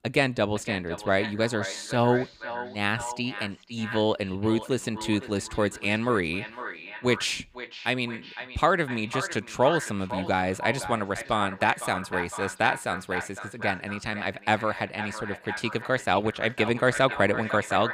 again, double standards, right? You guys are so nasty and evil and ruthless and toothless towards Anne Marie, which I mean, part of me just to troll some of you guys, I just want to respond, that sounds racist. That sounds racist because again, anytime I've ever had any sort of critique of Garcel, which I've given Garcel credit when Garcel